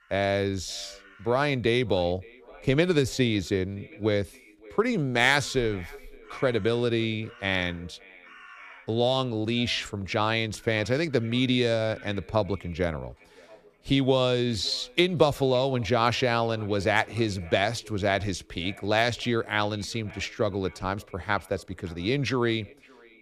as brian dable came into the season with pretty massive credibility and long leash from giants fans i think the media and the public in general he was in Buffalo when Josh Allen was at his best, was at his peak. Last year, Allen seemed to struggle at times. Perhaps that's because of the injury.